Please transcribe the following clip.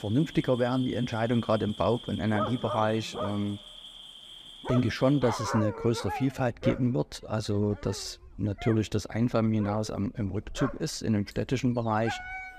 wären, die Entscheidung gerade im Bau- und Energiebereich, ähm, denke ich schon, dass es eine größere Vielfalt geben wird. Also dass natürlich das Einfamilienhaus am, im Rückzug ist, in dem städtischen Bereich,